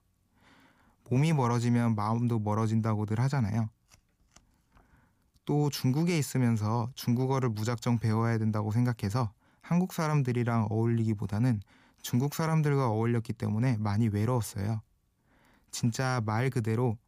몸이 멀어지면 마음도 멀어진다고들 하잖아요. 또 중국에 있으면서 중국어를 무작정 배워야 된다고 생각해서 한국 사람들이랑 어울리기보다는 중국 사람들과 어울렸기 때문에 많이 외로웠어요. 진짜 말 그대로